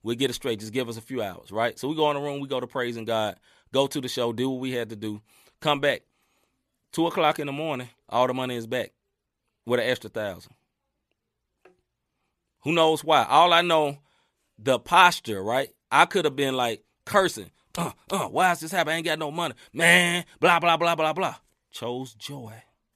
we'll get it straight. Just give us a few hours, right? So we go in the room, we go to praising God, go to the show, do what we had to do, come back. Two o'clock in the morning, all the money is back with an extra thousand. Who knows why? All I know, the posture, right? I could have been like cursing. Uh, uh, why is this happen? I ain't got no money. Man, blah, blah, blah, blah, blah. Chose joy,